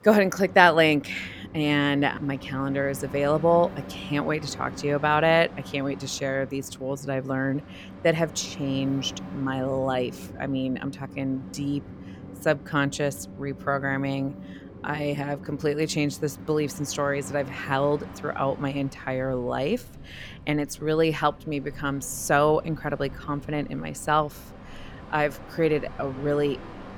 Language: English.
go ahead and click that link and my calendar is available i can't wait to talk to you about it i can't wait to share these tools that i've learned that have changed my life i mean i'm talking deep subconscious reprogramming I have completely changed this beliefs and stories that I've held throughout my entire life and it's really helped me become so incredibly confident in myself. I've created a really